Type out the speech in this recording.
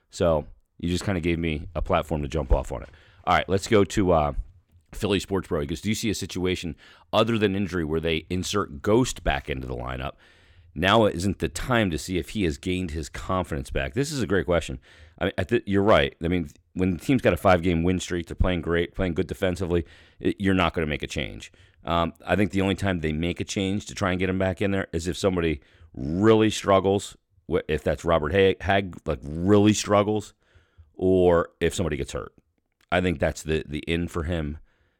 So you just kind of gave me a platform to jump off on it. All right, let's go to. Uh, Philly Sports Bro, he goes. Do you see a situation other than injury where they insert ghost back into the lineup? Now isn't the time to see if he has gained his confidence back. This is a great question. I mean, you are right. I mean, when the team's got a five-game win streak, they're playing great, playing good defensively. You are not going to make a change. Um, I think the only time they make a change to try and get him back in there is if somebody really struggles. If that's Robert Hag-, Hag like really struggles, or if somebody gets hurt, I think that's the the end for him